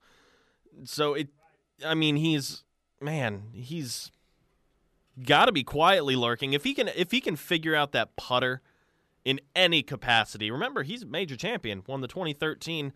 So it I mean he's man, he's gotta be quietly lurking if he can if he can figure out that putter in any capacity remember he's a major champion won the 2013